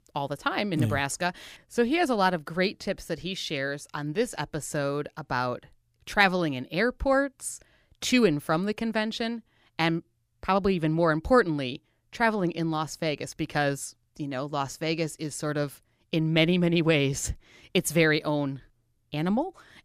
all the time in yeah. Nebraska. So he has a lot of great tips that he shares on this episode about traveling in airports to and from the convention, and probably even more importantly, traveling in Las Vegas because. You know, Las Vegas is sort of, in many many ways, its very own animal